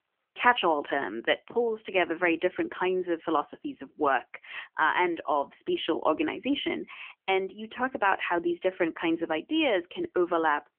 Catch all term that pulls together very different kinds of philosophies of work uh, and of spatial organization. And you talk about how these different kinds of ideas can overlap